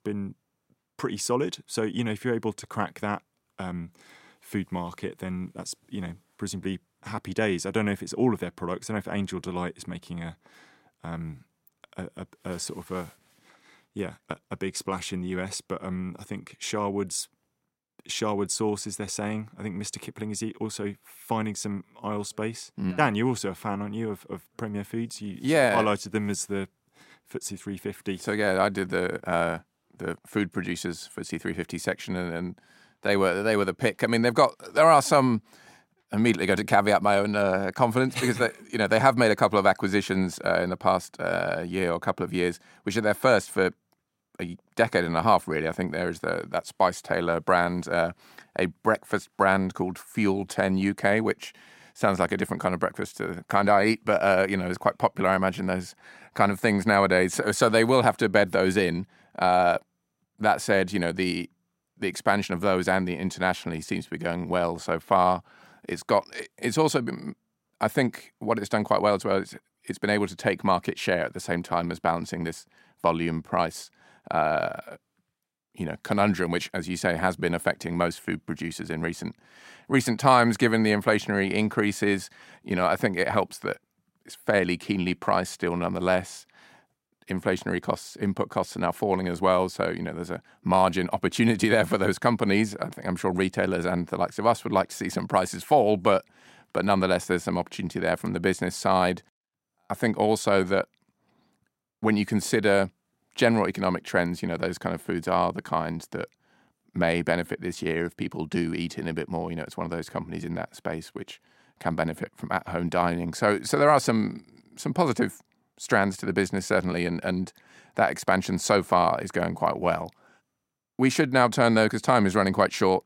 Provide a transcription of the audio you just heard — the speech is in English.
been pretty solid. So, you know, if you're able to crack that um food market, then that's, you know, presumably happy days. I don't know if it's all of their products. I don't know if Angel Delight is making a um a, a, a sort of a yeah a, a big splash in the US. But um I think Sharwood's Charward sauce sources, they're saying. I think Mr. Kipling is he also finding some aisle space. Yeah. Dan, you're also a fan, aren't you, of, of Premier Foods? You yeah. highlighted them as the FTSE 350. So yeah, I did the uh the food producers FTSE three fifty section and, and they were they were the pick. I mean, they've got there are some immediately go to caveat my own uh, confidence because they you know they have made a couple of acquisitions uh, in the past uh, year or a couple of years, which are their first for a decade and a half really, I think there is the that Spice Taylor brand, uh, a breakfast brand called Fuel Ten UK, which sounds like a different kind of breakfast to the kind I of eat, but uh, you know, it's quite popular, I imagine, those kind of things nowadays. So, so they will have to bed those in. Uh, that said, you know, the the expansion of those and the internationally seems to be going well so far. It's got it's also been I think what it's done quite well as well is it's been able to take market share at the same time as balancing this volume price. Uh, you know conundrum, which, as you say, has been affecting most food producers in recent recent times, given the inflationary increases. You know, I think it helps that it's fairly keenly priced still, nonetheless. Inflationary costs, input costs are now falling as well, so you know there's a margin opportunity there for those companies. I think I'm sure retailers and the likes of us would like to see some prices fall, but but nonetheless, there's some opportunity there from the business side. I think also that when you consider general economic trends you know those kind of foods are the kind that may benefit this year if people do eat in a bit more you know it's one of those companies in that space which can benefit from at home dining so so there are some some positive strands to the business certainly and and that expansion so far is going quite well we should now turn though because time is running quite short